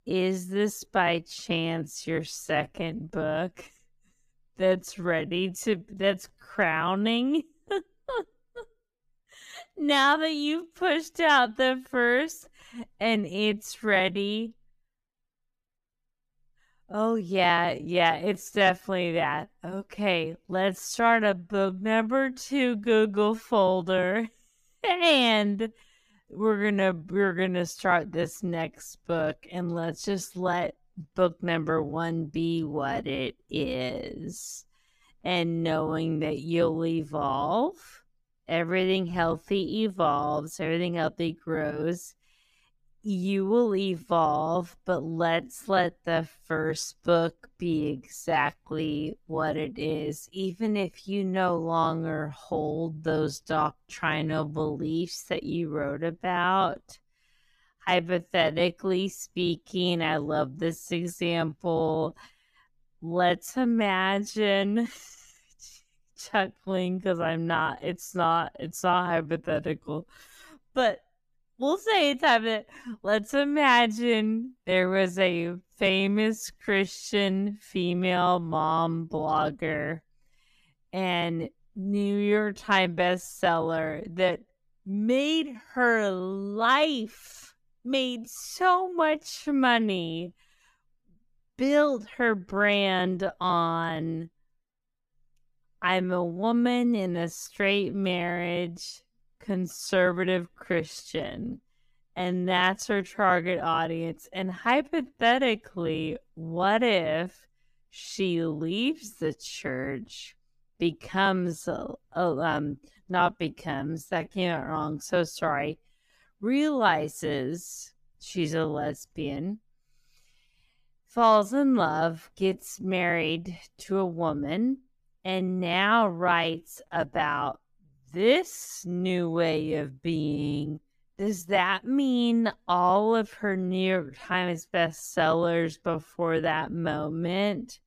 is this by chance your second book that's ready to that's crowning now that you've pushed out the first and it's ready oh yeah yeah it's definitely that okay let's start a book number 2 google folder and we're going to we're going to start this next book and let's just let book number 1 be what it is and knowing that you'll evolve Everything healthy evolves. Everything healthy grows. You will evolve, but let's let the first book be exactly what it is. Even if you no longer hold those doctrinal beliefs that you wrote about, hypothetically speaking, I love this example. Let's imagine, chuckling because I'm not. It's not. It's not hypothetical. But we'll say it's not. Let's imagine there was a famous Christian female mom blogger and New York Times bestseller that made her life, made so much money, built her brand on i'm a woman in a straight marriage conservative christian and that's her target audience and hypothetically what if she leaves the church becomes a, um, not becomes that came out wrong so sorry realizes she's a lesbian falls in love gets married to a woman and now writes about this new way of being does that mean all of her new york times bestsellers before that moment